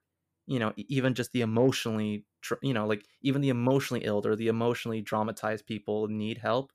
you know even just the emotionally you know like even the emotionally ill or the emotionally dramatized people need help